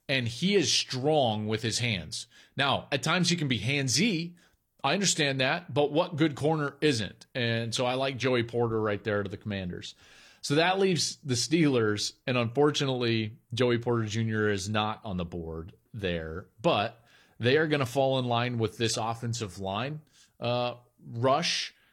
and he is strong with his hands. Now, at times he can be handsy. I understand that, but what good corner isn't? And so I like Joey Porter right there to the commanders. So that leaves the Steelers. And unfortunately, Joey Porter Jr. is not on the board there, but they are going to fall in line with this offensive line uh, rush